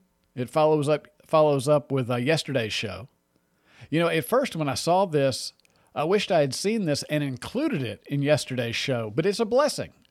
it follows up follows up with uh, yesterday's show. You know, at first, when I saw this, I wished I had seen this and included it in yesterday's show, but it's a blessing